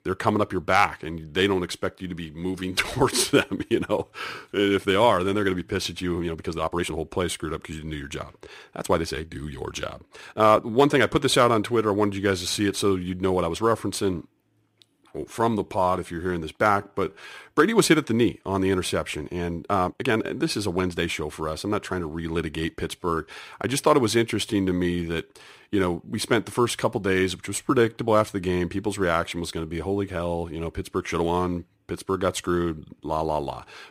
They're coming up your back, and they don't expect you to be moving towards them. You know, and if they are, then they're gonna be pissed at you. You know, because the operational whole play screwed up because you didn't do your job. That's why they say do your job. Uh, one thing I put this out on Twitter. I wanted you guys to see it so you'd know what I was referencing from the pod if you're hearing this back. But Brady was hit at the knee on the interception, and um, again, this is a Wednesday show for us. I'm not trying to relitigate Pittsburgh. I just thought it was interesting to me that. You know, we spent the first couple of days, which was predictable after the game. People's reaction was going to be, holy hell, you know, Pittsburgh should have won. Pittsburgh got screwed, la, la, la.